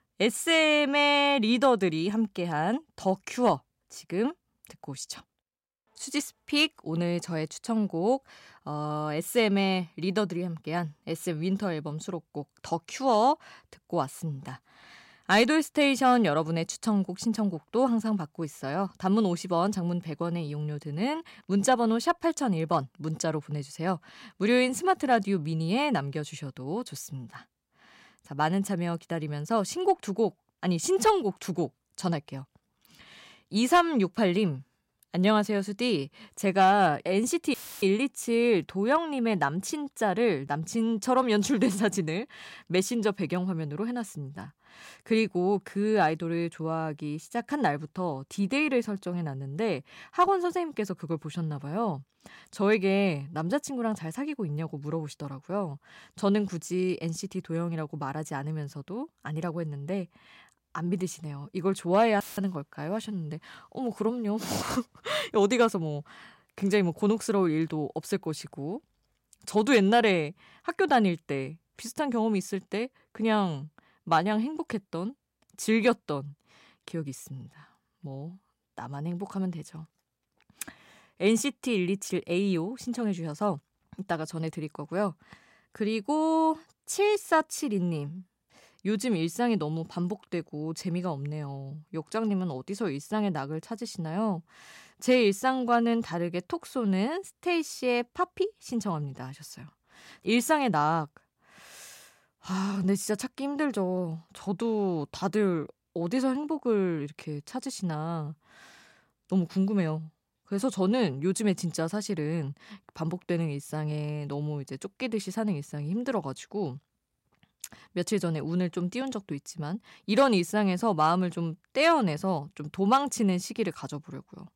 SM의 리더들이 함께한 더 큐어 지금 듣고 오시죠. 수지스픽 오늘 저의 추천곡 어, SM의 리더들이 함께한 SM 윈터 앨범 수록곡 더 큐어 듣고 왔습니다. 아이돌 스테이션 여러분의 추천곡 신청곡도 항상 받고 있어요. 단문 50원 장문 100원의 이용료 드는 문자 번호 샵 8001번 문자로 보내주세요. 무료인 스마트 라디오 미니에 남겨주셔도 좋습니다. 자 많은 참여 기다리면서 신곡 두곡 아니 신청곡 두곡 전할게요. 2368님 안녕하세요, 수디. 제가 NCT127 도영님의 남친자를 남친처럼 연출된 사진을 메신저 배경화면으로 해놨습니다. 그리고 그 아이돌을 좋아하기 시작한 날부터 디데이를 설정해놨는데 학원 선생님께서 그걸 보셨나봐요. 저에게 남자친구랑 잘 사귀고 있냐고 물어보시더라고요. 저는 굳이 NCT 도영이라고 말하지 않으면서도 아니라고 했는데 안 믿으시네요. 이걸 좋아해야 하는 걸까요? 하셨는데, 어머, 뭐 그럼요. 어디 가서 뭐, 굉장히 뭐, 고독스러울 일도 없을 것이고. 저도 옛날에 학교 다닐 때, 비슷한 경험이 있을 때, 그냥, 마냥 행복했던, 즐겼던 기억이 있습니다. 뭐, 나만 행복하면 되죠. NCT127AO 신청해 주셔서 이따가 전해 드릴 거고요. 그리고, 7472님. 요즘 일상이 너무 반복되고 재미가 없네요. 역장님은 어디서 일상의 낙을 찾으시나요? 제 일상과는 다르게 톡 쏘는 스테이씨의 파피 신청합니다. 하셨어요. 일상의 낙. 아, 근데 진짜 찾기 힘들죠. 저도 다들 어디서 행복을 이렇게 찾으시나 너무 궁금해요. 그래서 저는 요즘에 진짜 사실은 반복되는 일상에 너무 이제 쫓기듯이 사는 일상이 힘들어가지고 며칠 전에 운을 좀 띄운 적도 있지만 이런 일상에서 마음을 좀 떼어내서 좀 도망치는 시기를 가져보려고요.